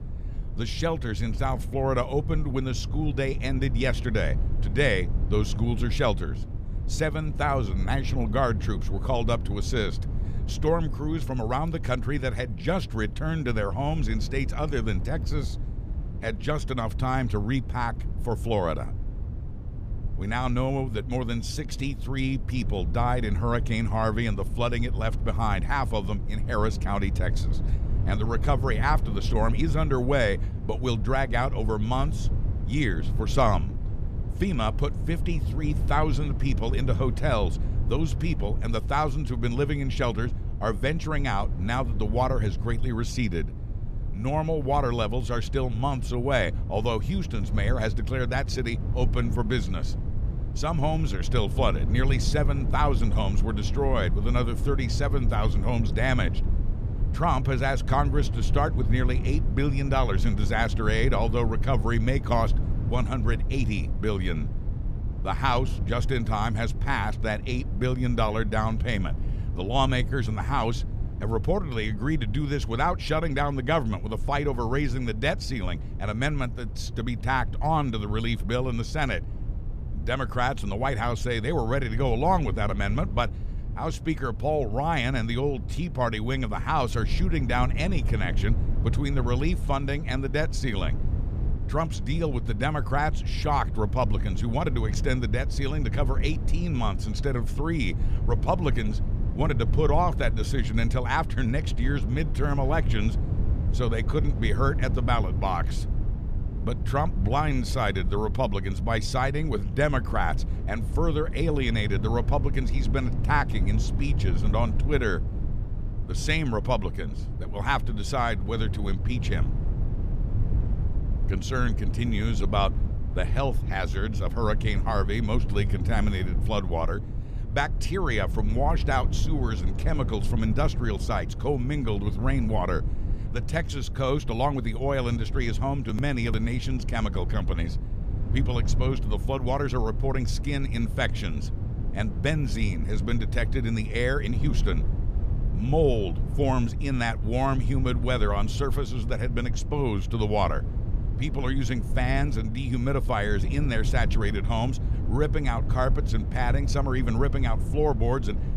The shelters in South Florida opened when the school day ended yesterday. Today, those schools are shelters. 7,000 National Guard troops were called up to assist. Storm crews from around the country that had just returned to their homes in states other than Texas had just enough time to repack for Florida. We now know that more than 63 people died in Hurricane Harvey and the flooding it left behind, half of them in Harris County, Texas. And the recovery after the storm is underway, but will drag out over months, years for some. FEMA put 53,000 people into hotels. Those people and the thousands who've been living in shelters are venturing out now that the water has greatly receded. Normal water levels are still months away, although Houston's mayor has declared that city open for business. Some homes are still flooded. Nearly 7,000 homes were destroyed, with another 37,000 homes damaged. Trump has asked Congress to start with nearly $8 billion in disaster aid, although recovery may cost $180 billion. The House just in time has passed that $8 billion down payment. The lawmakers in the House have reportedly agreed to do this without shutting down the government with a fight over raising the debt ceiling, an amendment that's to be tacked on to the relief bill in the Senate. Democrats in the White House say they were ready to go along with that amendment, but House Speaker Paul Ryan and the old Tea Party wing of the House are shooting down any connection between the relief funding and the debt ceiling. Trump's deal with the Democrats shocked Republicans, who wanted to extend the debt ceiling to cover 18 months instead of three. Republicans wanted to put off that decision until after next year's midterm elections so they couldn't be hurt at the ballot box but trump blindsided the republicans by siding with democrats and further alienated the republicans he's been attacking in speeches and on twitter the same republicans that will have to decide whether to impeach him. concern continues about the health hazards of hurricane harvey mostly contaminated floodwater bacteria from washed out sewers and chemicals from industrial sites commingled with rainwater. The Texas coast, along with the oil industry, is home to many of the nation's chemical companies. People exposed to the floodwaters are reporting skin infections. And benzene has been detected in the air in Houston. Mold forms in that warm, humid weather on surfaces that had been exposed to the water. People are using fans and dehumidifiers in their saturated homes, ripping out carpets and padding. Some are even ripping out floorboards, and